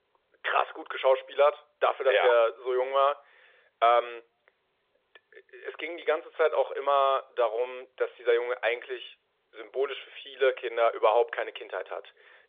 krass gut geschauspielert, dafür, dass ja. er so jung war. Ähm, es ging die ganze Zeit auch immer darum, dass dieser Junge eigentlich symbolisch für viele Kinder überhaupt keine Kindheit hat.